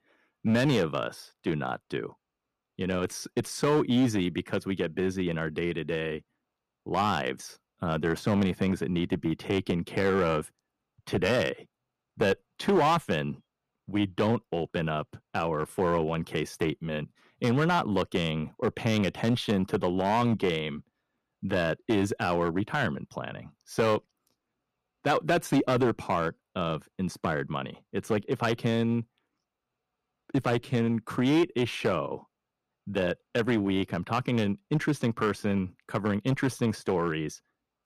Many of us do not do. you know it's it's so easy because we get busy in our day-to-day lives. Uh, there are so many things that need to be taken care of today that too often we don't open up our 401k statement, and we're not looking or paying attention to the long game that is our retirement planning. so that that's the other part of inspired money. It's like if I can. If I can create a show that every week I'm talking to an interesting person, covering interesting stories,